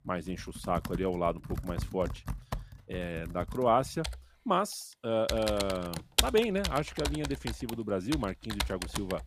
mais enche o saco ali, é o lado um pouco mais forte é, da Croácia. Mas uh, uh, tá bem, né? Acho que a linha defensiva do Brasil, Marquinhos e o Thiago Silva